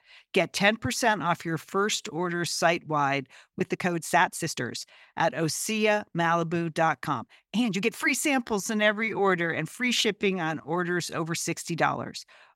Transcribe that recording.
Get 10% off your first order site-wide with the code Sisters at OSEAMalibu.com. And you get free samples in every order and free shipping on orders over